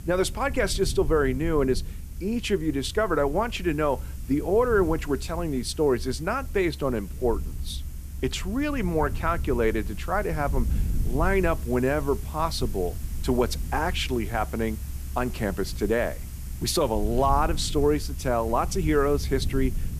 Now, this podcast is still very new and is each of you discovered, I want you to know the order in which we're telling these stories is not based on importance. It's really more calculated to try to have them line up whenever possible to what's actually happening on campus today. We still have a lot of stories to tell, lots of heroes, history